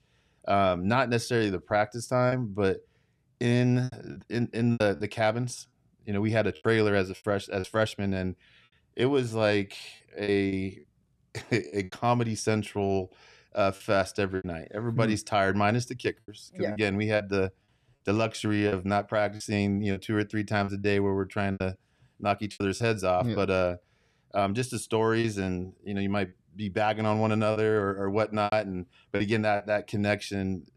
Um, not necessarily the practice time, but in in in the the cabins. You know, we had a trailer as a fresh as freshmen, and it was like a a Comedy Central uh, fest every night. Everybody's mm-hmm. tired, minus the kickers. Because yeah. again, we had the the luxury of not practicing. You know, two or three times a day where we're trying to Knock each other's heads off, yeah. but uh, um, just the stories, and you know, you might be bagging on one another or, or whatnot. And but again, that that connection